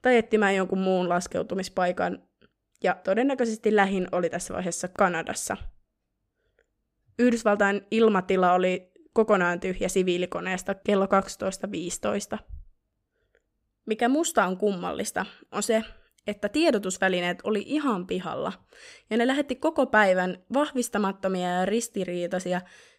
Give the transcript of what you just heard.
tai etsimään jonkun muun laskeutumispaikan. Ja todennäköisesti lähin oli tässä vaiheessa Kanadassa. Yhdysvaltain ilmatila oli kokonaan tyhjä siviilikoneesta kello 12.15. Mikä musta on kummallista, on se, että tiedotusvälineet oli ihan pihalla, ja ne lähetti koko päivän vahvistamattomia ja ristiriitaisia,